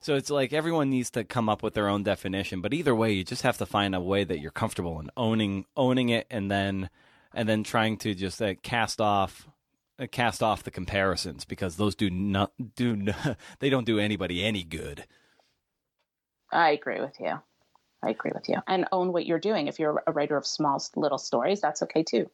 so it's like everyone needs to come up with their own definition, but either way you just have to find a way that you're comfortable in owning owning it and then and then trying to just uh, cast off uh, cast off the comparisons because those do not do no, they don't do anybody any good. I agree with you. I agree with you. And own what you're doing. If you're a writer of small little stories, that's okay too.